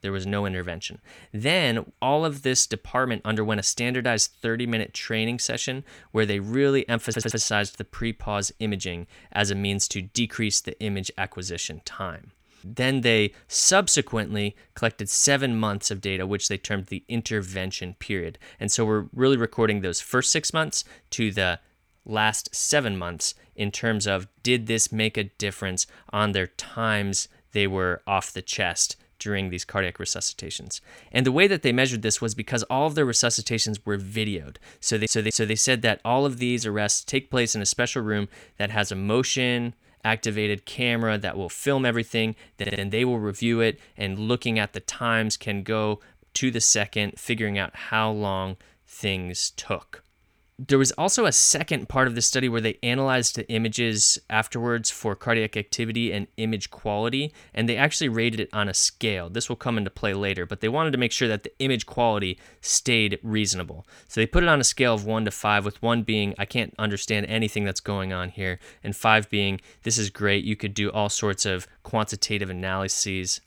There was no intervention. Then, all of this department underwent a standardized 30 minute training session where they really emphasized the pre pause imaging as a means to decrease the image acquisition time. Then, they subsequently collected seven months of data, which they termed the intervention period. And so, we're really recording those first six months to the last seven months in terms of did this make a difference on their times. They were off the chest during these cardiac resuscitations. And the way that they measured this was because all of their resuscitations were videoed. So they said that all of these arrests take place in a special room that has a motion activated camera that will film everything. Then they will review it, and looking at the times can go to the second, figuring out how long things took there was also a second part of the study where they analyzed the images afterwards for cardiac activity and image quality and they actually rated it on a scale this will come into play later but they wanted to make sure that the image quality stayed reasonable so they put it on a scale of 1 to 5 with 1 being i can't understand anything that's going on here and 5 being this is great you could do all sorts of quantitative analyses